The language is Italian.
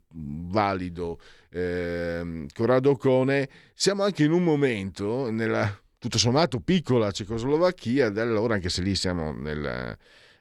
valido Corrado Cone, siamo anche in un momento nella... Tutto sommato piccola Cecoslovacchia, da allora anche se lì siamo nel,